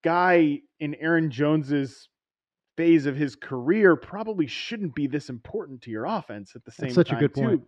guy. In Aaron Jones's phase of his career, probably shouldn't be this important to your offense at the same. That's such time a, good too, yeah, such